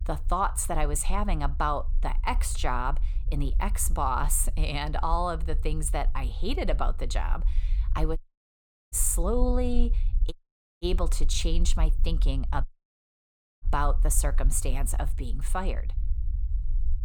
the thoughts that i was having about the ex job in the ex boss and all of the things that i hated about the job i was slowly able to change my thinking about the circumstance of being fired